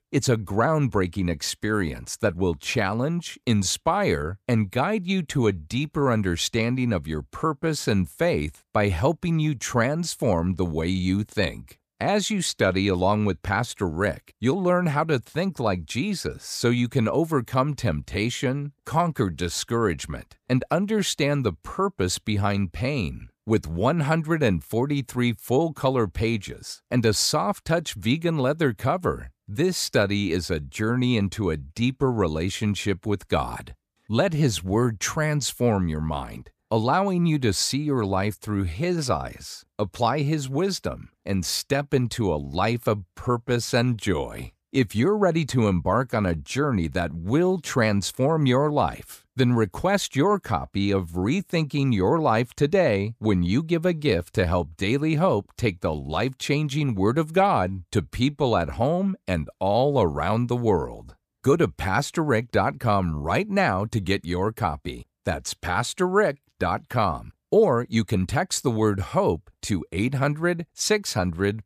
It's a groundbreaking experience that will challenge, inspire, and guide you to a deeper understanding of your purpose and faith by helping you transform the way you think. As you study along with Pastor Rick, you'll learn how to think like Jesus so you can overcome temptation, conquer discouragement, and understand the purpose behind pain. With 143 full color pages and a soft touch vegan leather cover, this study is a journey into a deeper relationship with God. Let His Word transform your mind. Allowing you to see your life through his eyes, apply his wisdom, and step into a life of purpose and joy. If you're ready to embark on a journey that will transform your life, then request your copy of Rethinking Your Life Today when you give a gift to help Daily Hope take the life changing Word of God to people at home and all around the world. Go to PastorRick.com right now to get your copy. That's Pastor Rick. Or you can text the word hope to 800 600